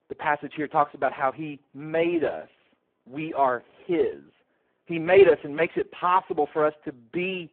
The passage here talks about how he made us. We are His. He made us and makes it possible for us to be